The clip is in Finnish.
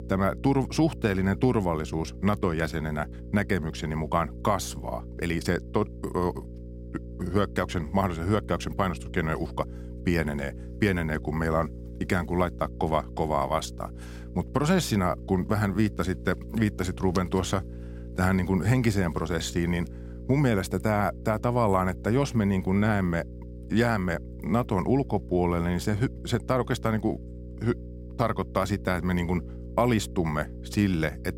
tämä turv- suhteellinen turvallisuus NATO-jäsenenä näkemykseni mukaan kasvaa, eli se to- ö- hyökkäyksen, mahdollisen hyökkäyksen painostuksen uhka pienenee, pienenee, kun meillä on ikään kuin laittaa kova kovaa vastaan. Mutta prosessina, kun vähän viittasit Ruben tuossa tähän niin kuin henkiseen prosessiin, niin mun mielestä tämä tavallaan, että jos me niin kuin näemme, jäämme Naton ulkopuolelle, niin se, se niin kuin, hy, tarkoittaa sitä, että me niin kuin alistumme sille,